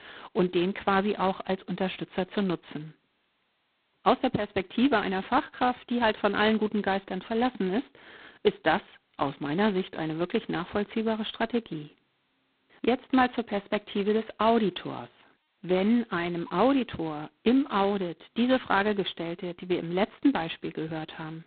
und den quasi auch als Unterstützer zu nutzen. Aus der Perspektive einer Fachkraft, die halt von allen guten Geistern verlassen ist, ist das aus meiner Sicht eine wirklich nachvollziehbare Strategie. Jetzt mal zur Perspektive des Auditors. Wenn einem Auditor im Audit diese Frage gestellt wird, die wir im letzten Beispiel gehört haben,